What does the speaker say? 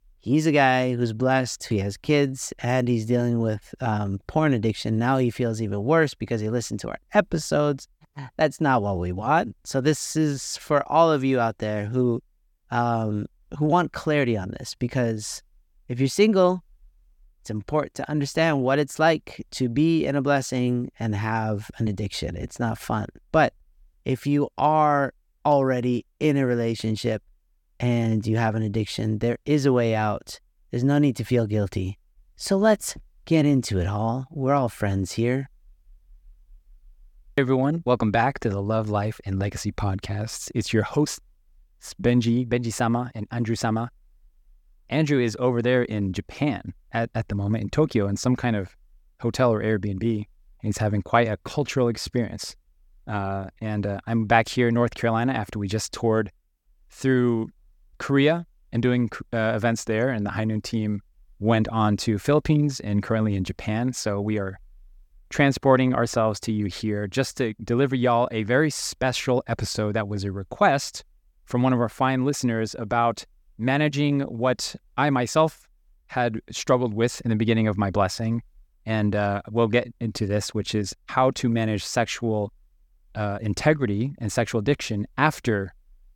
he's a guy who's blessed, he has kids, and he's dealing with um, porn addiction. Now he feels even worse because he listened to our episodes. That's not what we want. So this is for all of you out there who um who want clarity on this because if you're single it's important to understand what it's like to be in a blessing and have an addiction. It's not fun. But if you are already in a relationship and you have an addiction, there is a way out. There's no need to feel guilty. So let's get into it all. We're all friends here everyone welcome back to the love life and legacy podcasts it's your host benji benji sama and andrew sama andrew is over there in japan at, at the moment in tokyo in some kind of hotel or airbnb and he's having quite a cultural experience uh, and uh, i'm back here in north carolina after we just toured through korea and doing uh, events there and the high noon team went on to philippines and currently in japan so we are Transporting ourselves to you here, just to deliver y'all a very special episode that was a request from one of our fine listeners about managing what I myself had struggled with in the beginning of my blessing, and uh, we'll get into this, which is how to manage sexual uh, integrity and sexual addiction after